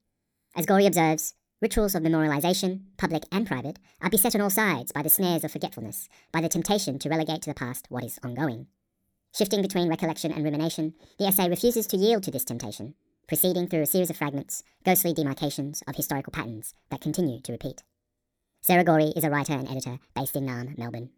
As Gorey observes, rituals of memorialization, public and private, are beset on all sides by the snares of forgetfulness, by the temptation to relegate to the past what is ongoing. Shifting between recollection and rumination, the essay refuses to yield to this temptation. Proceeding through a series of fragments, ghostly demarcations of historical patterns that continue to repeat. Sarah Gory is a writer and editor based in Nam Melbourne.